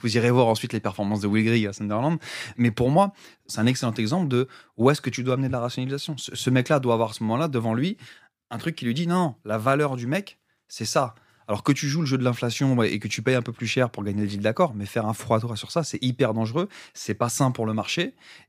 vous irez voir ensuite les performances de Will Grigg à Sunderland. Mais pour moi, c'est un excellent exemple de où est-ce que tu dois amener de la rationalisation. Ce, ce mec-là doit avoir à ce moment-là devant lui un truc qui lui dit non, la valeur du mec c'est ça. Alors que tu joues le jeu de l'inflation et que tu payes un peu plus cher pour gagner le deal d'accord, mais faire un froid tour sur ça, c'est hyper dangereux, c'est pas sain pour le marché,